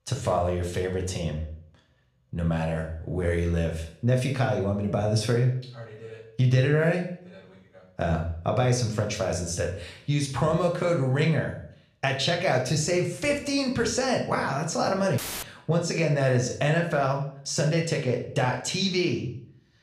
to follow your favorite team, no matter where you live. Nephew Kyle, you want me to buy this for you? I already did it. You did it already? Oh, uh, I'll buy you some french fries instead. Use promo code Ringer at checkout to save 15%. Wow, that's a lot of money. Once again, that is NFL Sunday Ticket